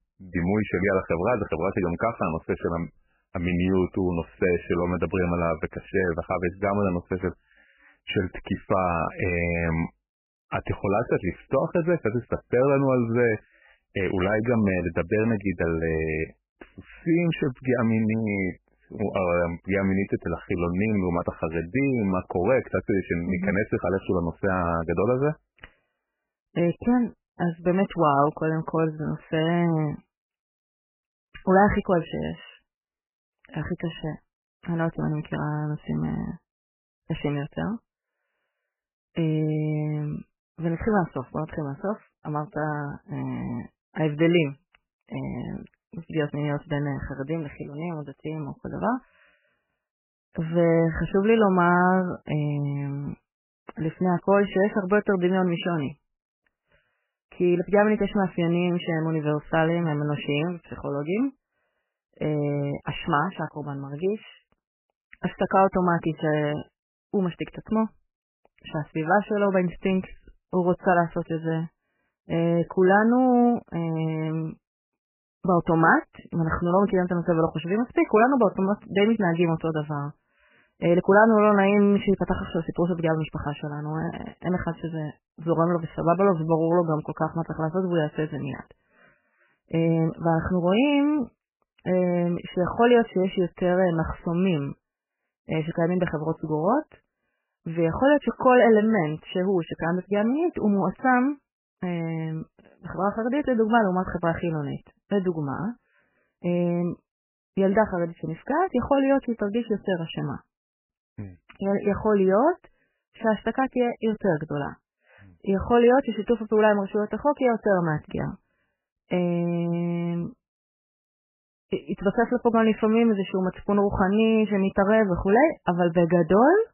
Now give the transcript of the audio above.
דימוי שלי על החברה זו חברה שגם ככה הנושא של המיניות הוא נושא שלא מדברים עליו וקשה ואחר כך יש גם הנושא של תקיפה. את יכולה קצת לפתוח את זה קצת לספר לנו על זה אולי גם לדבר נגיד על דפוסים של פגיעה מינית פגיעה מינית אצל החילונים לעומת החרדים מה קורה קצת כדי שניכנס בכלל איכשהו לנושא הגדול הזה. כן אז באמת וואו קודם כל זה נושא. אולי הכי כואב שיש, הכי קשה, אני לא יודעת אם אני מכירה נושאים קשים יותר. ונתחיל מהסוף, בוא נתחיל מהסוף. אמרת, ההבדלים, בפגיעות מיניות בין חרדים לחילונים או דתיים או כל דבר, וחשוב לי לומר, לפני הכל, שיש הרבה יותר דמיון משוני. כי לפגיעה מינית יש מאפיינים שהם אוניברסליים, הם אנושיים ופסיכולוגיים. אשמה שהקורבן מרגיש, השתקה אוטומטית שהוא משתיק את עצמו, שהסביבה שלו באינסטינקט, הוא רוצה לעשות את זה. כולנו אממ, באוטומט, אם אנחנו לא מכירים את הנושא ולא חושבים מספיק, כולנו באוטומט די מתנהגים אותו דבר. לכולנו לא נעים שיפתח עכשיו סיפור של פגיעה במשפחה שלנו, אין אחד שזה... זורם לו וסבבה לו, וברור לו גם כל כך מה צריך לעשות, והוא יעשה את זה מיד. Um, ואנחנו רואים um, שיכול להיות שיש יותר uh, מחסומים uh, שקיימים בחברות סגורות, ויכול להיות שכל אלמנט שהוא שקיים בפגיעה מינית, הוא מועצם um, בחברה החרדית, לדוגמה, לעומת חברה חילונית. לדוגמה, um, ילדה חרדית שנפגעת, יכול להיות שהיא תרגיש יותר אשמה. Mm. י- יכול להיות שההשתקה תהיה יותר גדולה. יכול להיות ששיתוף הפעולה עם רשויות החוק יהיה יותר מאתגר. התווסף לפה גם לפעמים איזשהו מצפון רוחני שמתערב וכולי, אבל בגדול,